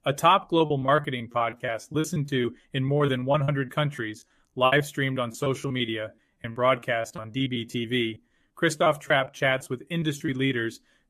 a top global marketing podcast listened to in more than 100 countries live streamed on social media and broadcast on dbtv christoph trap chats with industry leaders